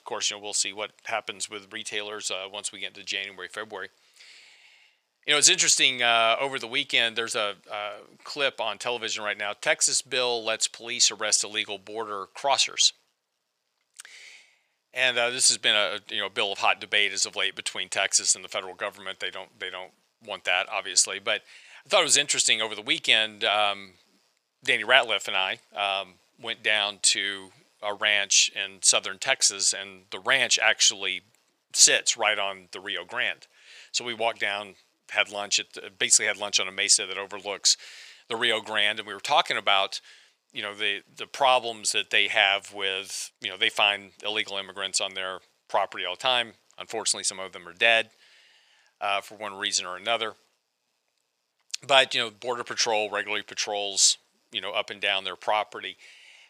course, you know, we'll see what happens with retailers uh, once we get into January, February. You know, it's interesting uh, over the weekend. There's a uh, clip on television right now. Texas bill lets police arrest illegal border crossers, and uh, this has been a you know a bill of hot debate as of late between Texas and the federal government. They don't they don't want that, obviously. But I thought it was interesting over the weekend. Um, Danny Ratliff and I um, went down to a ranch in southern Texas, and the ranch actually sits right on the Rio Grande. So we walked down, had lunch. At the, basically had lunch on a mesa that overlooks the Rio Grande, and we were talking about, you know, the the problems that they have with, you know, they find illegal immigrants on their property all the time. Unfortunately, some of them are dead, uh, for one reason or another. But you know, Border Patrol regularly patrols you know up and down their property